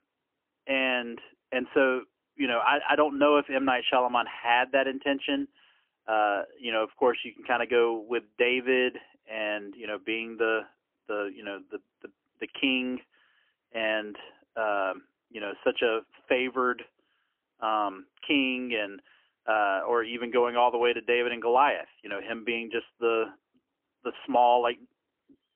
and and so you know i, I don't know if m-night Shyamalan had that intention uh, you know of course you can kind of go with david and you know being the the you know the the, the king and um, you know such a favored um, king and uh, or even going all the way to david and goliath you know him being just the the small like